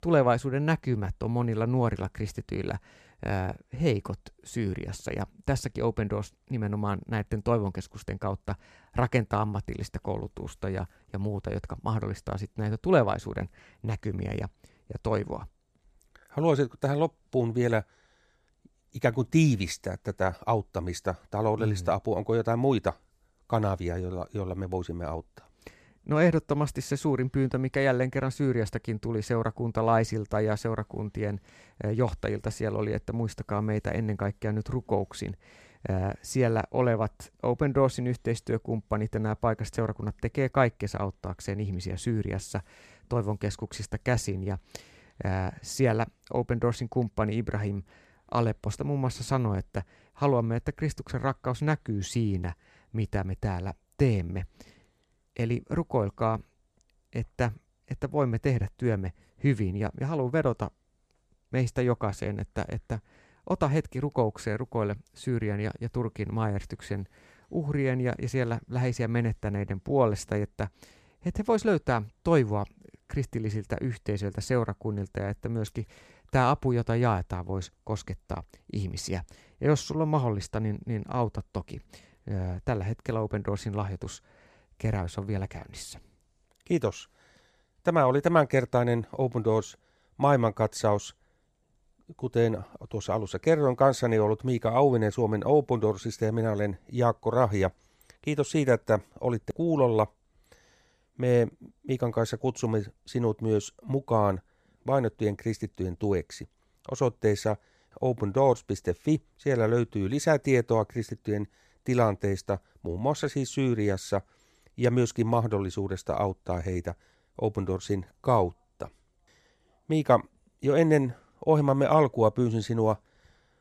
tulevaisuuden näkymät on monilla nuorilla kristityillä heikot Syyriassa. Ja tässäkin Open Doors nimenomaan näiden toivonkeskusten kautta rakentaa ammatillista koulutusta ja, ja muuta, jotka mahdollistaa sitten näitä tulevaisuuden näkymiä ja, ja toivoa. Haluaisitko tähän loppuun vielä ikään kuin tiivistää tätä auttamista taloudellista mm-hmm. apua? Onko jotain muita kanavia, joilla me voisimme auttaa? No ehdottomasti se suurin pyyntö, mikä jälleen kerran Syyriastakin tuli seurakuntalaisilta ja seurakuntien johtajilta siellä oli, että muistakaa meitä ennen kaikkea nyt rukouksin. Siellä olevat Open Doorsin yhteistyökumppanit ja nämä paikalliset seurakunnat tekee kaikkeensa auttaakseen ihmisiä Syyriassa Toivon keskuksista käsin. Ja siellä Open Doorsin kumppani Ibrahim Alepposta muun mm. muassa sanoi, että haluamme, että Kristuksen rakkaus näkyy siinä, mitä me täällä teemme. Eli rukoilkaa, että, että voimme tehdä työmme hyvin. Ja, ja haluan vedota meistä jokaiseen, että, että ota hetki rukoukseen, rukoile Syyrian ja, ja Turkin maajärjestyksen uhrien ja, ja siellä läheisiä menettäneiden puolesta. Että, että he voisivat löytää toivoa kristillisiltä yhteisöiltä, seurakunnilta ja että myöskin tämä apu, jota jaetaan, voisi koskettaa ihmisiä. Ja jos sulla on mahdollista, niin, niin auta toki. Tällä hetkellä Open Doorsin lahjoitus keräys on vielä käynnissä. Kiitos. Tämä oli tämänkertainen Open Doors maailmankatsaus. Kuten tuossa alussa kerron kanssani, on ollut Miika Auvinen Suomen Open Doorsista ja minä olen Jaakko Rahja. Kiitos siitä, että olitte kuulolla. Me Miikan kanssa kutsumme sinut myös mukaan vainottujen kristittyjen tueksi. Osoitteessa opendoors.fi siellä löytyy lisätietoa kristittyjen tilanteista, muun muassa siis Syyriassa. Ja myöskin mahdollisuudesta auttaa heitä Open Doorsin kautta. Miika, jo ennen ohjelmamme alkua pyysin sinua